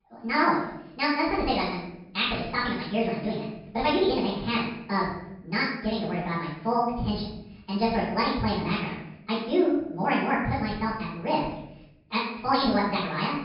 Not always. Now, now that's not to say that I'm. I'm actively stopping up my ears when I'm doing that. But if I do begin to make a habit of not giving the word of God my full attention and just sort of letting it play in the background, I do more and more put myself at risk at falling into what Zechariah